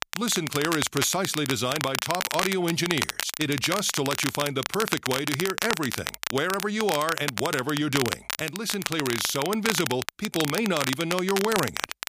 Listen Clear is precisely designed by top audio engineers. It adjusts to let you find the perfect way to hear everything, wherever you are and whatever you're doing. And Listen Clear is so invisible, people may not even know you're wearing it.